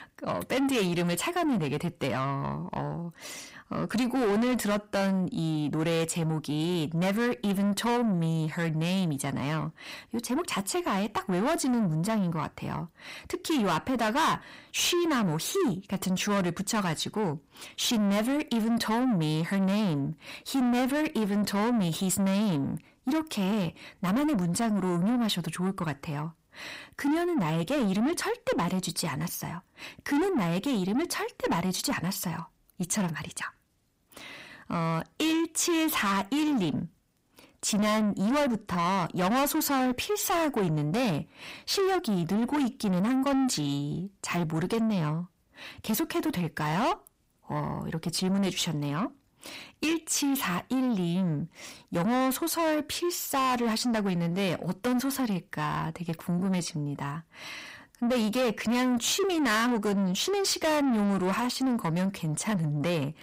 어, 밴드의 이름을 착안해 내게 됐대요. 어. 어, 그리고 오늘 들었던 이 노래의 제목이 Never even told me her name이잖아요. 이 제목 자체가 아예 딱 외워지는 문장인 것 같아요. 특히 이 앞에다가 she나 뭐 he 같은 주어를 붙여가지고 she never even told me her name, he never even told me his name 이렇게 나만의 문장으로 응용하셔도 좋을 것 같아요. 그녀는 나에게 이름을 절대 말해주지 않았어요. 그는 나에게 이름을 절대 말해주지 않았어요. 이처럼 말이죠. 어, 1741님, 지난 2월부터 영어소설 필사하고 있는데 실력이 늘고 있기는 한 건지 잘 모르겠네요. 계속해도 될까요? 어, 이렇게 질문해 주셨네요. 1741님, 영어소설 필사를 하신다고 했는데 어떤 소설일까 되게 궁금해집니다. 근데 이게 그냥 취미나 혹은 쉬는 시간 용으로 하시는 거면 괜찮은데,